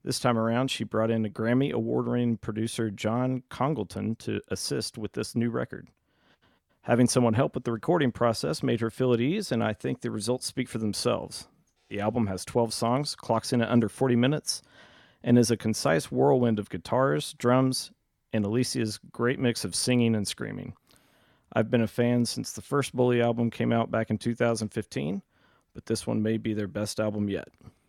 this time around she brought in a grammy award-winning producer john congleton to assist with this new record. having someone help with the recording process made her feel at ease and i think the results speak for themselves. the album has 12 songs clocks in at under 40 minutes and is a concise whirlwind of guitars drums and alicia's great mix of singing and screaming i've been a fan since the first bully album came out back in 2015 but this one may be their best album yet